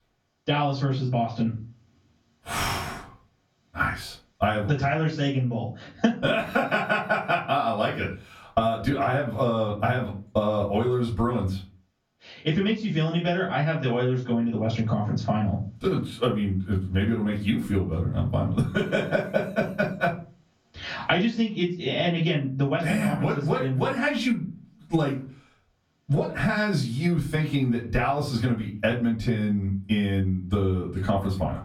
Dallas versus Boston. nice. I have the o- Tyler Sagan Bowl. I like it, Uh dude. I have, uh, I have, uh, Oilers Bruins. If it makes you feel any better, I have the Oilers going to the Western Conference Final. I mean, maybe it'll make you feel better. I'm fine with it. I just think it's, and again, the Western Conference. What? What? What has you like? What has you thinking that Dallas is going to be Edmonton in the the Conference Final?